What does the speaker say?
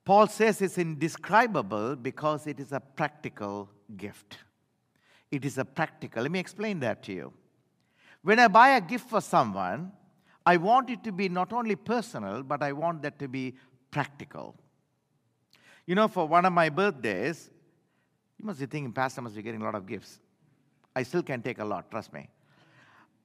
paul says it's indescribable because it is a practical gift it is a practical let me explain that to you when i buy a gift for someone i want it to be not only personal but i want that to be practical you know, for one of my birthdays, you must be thinking, Pastor, I must be getting a lot of gifts. I still can take a lot, trust me.